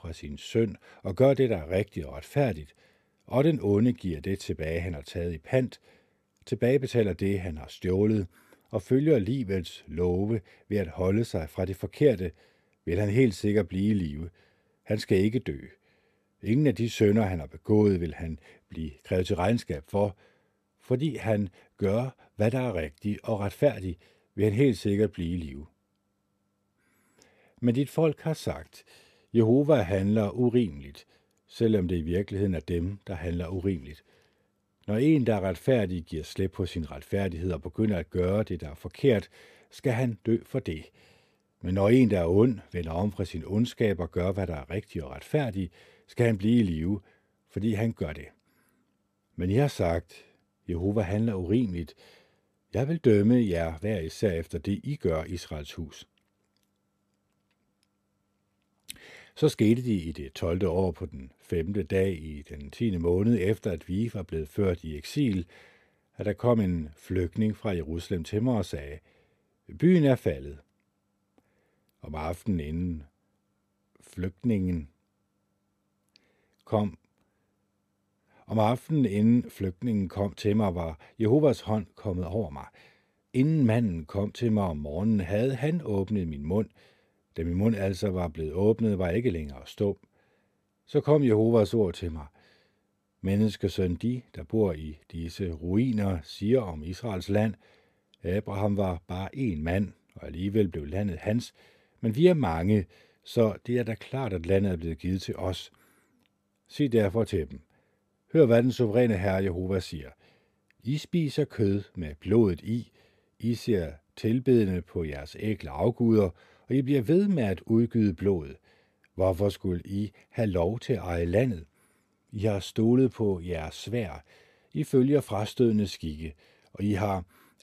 sin søn og gør det, der er rigtigt og retfærdigt, og den onde giver det tilbage, han har taget i pant, tilbagebetaler det, han har stjålet, og følger livets love ved at holde sig fra det forkerte, vil han helt sikkert blive i live. Han skal ikke dø. Ingen af de sønder, han har begået, vil han blive krævet til regnskab for, fordi han gør, hvad der er rigtigt og retfærdigt, vil han helt sikkert blive i live. Men dit folk har sagt, at Jehova handler urimeligt, selvom det i virkeligheden er dem, der handler urimeligt. Når en, der er retfærdig, giver slip på sin retfærdighed og begynder at gøre det, der er forkert, skal han dø for det. Men når en, der er ond, vender om fra sin ondskab og gør, hvad der er rigtigt og retfærdigt, skal han blive i live, fordi han gør det. Men jeg har sagt, Jehova handler urimeligt. Jeg vil dømme jer hver især efter det, I gør Israels hus. Så skete det i det 12. år på den 5. dag i den 10. måned, efter at vi var blevet ført i eksil, at der kom en flygtning fra Jerusalem til mig og sagde, byen er faldet. Om aftenen inden flygtningen kom. Om aftenen, inden flygtningen kom til mig, var Jehovas hånd kommet over mig. Inden manden kom til mig om morgenen, havde han åbnet min mund. Da min mund altså var blevet åbnet, var jeg ikke længere stum. Så kom Jehovas ord til mig. Menneskesøn, de, der bor i disse ruiner, siger om Israels land. Abraham var bare én mand, og alligevel blev landet hans. Men vi er mange, så det er da klart, at landet er blevet givet til os. Se derfor til dem. Hør, hvad den suveræne Herre Jehova siger. I spiser kød med blodet i. I ser tilbedende på jeres ægle afguder, og I bliver ved med at udgyde blodet. Hvorfor skulle I have lov til at eje landet? I har stolet på jeres svær. I følger frastødende skikke, og I har